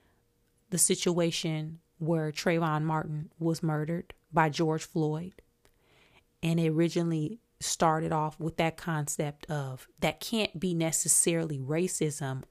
the situation where Trayvon Martin was murdered by George Floyd, and it originally. Started off with that concept of that can't be necessarily racism